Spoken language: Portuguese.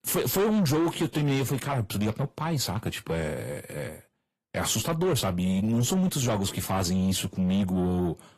foi, foi um jogo que eu terminei e falei, cara, eu preciso ligar pro meu pai, saca? Tipo, é, é, é assustador, sabe? E não são muitos jogos que fazem isso comigo ou,